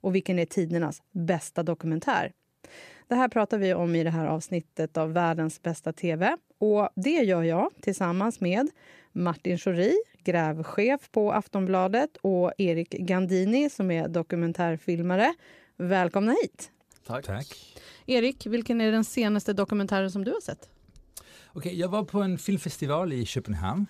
Och vilken är tidernas bästa dokumentär? Det här pratar vi om i det här avsnittet av Världens bästa TV. och Det gör jag tillsammans med Martin Schori, grävchef på Aftonbladet och Erik Gandini, som är dokumentärfilmare Välkomna hit! –Tack. Erik, vilken är den senaste dokumentären som du har sett? Okay, jag var på en filmfestival i Köpenhamn